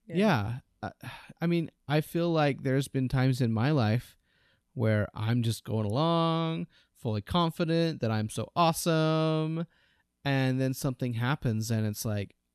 yeah, yeah. I, I mean i feel like there's been times in my life where i'm just going along fully confident that i'm so awesome and then something happens and it's like